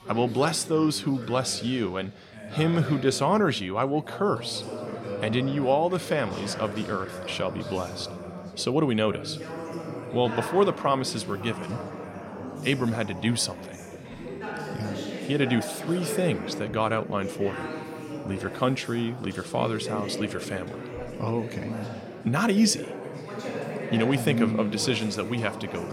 I will bless those who bless you, and him who dishonors you. I will curse, and in you all the families of the earth shall be blessed. So, what do we notice? Well, before the promises were given, Abram had to do something. Yeah, he had to do three things that God outlined for him: leave your country, leave your father's house, leave your family. Oh, okay, yeah. Not easy. You know, we think mm-hmm. of, of decisions that we have to go